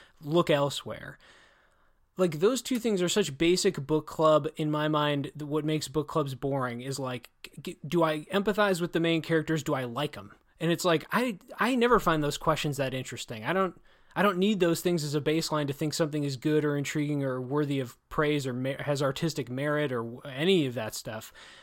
look elsewhere like those two things are such basic book club in my mind that what makes book clubs boring is like do i empathize with the main characters do i like them and it's like i i never find those questions that interesting i don't I don't need those things as a baseline to think something is good or intriguing or worthy of praise or mer- has artistic merit or w- any of that stuff.